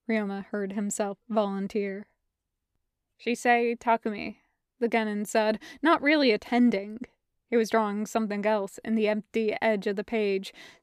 Ryoma heard himself volunteer. "'She say Takumi,' the genin said, not really attending.' He was drawing something else in the empty edge of the page,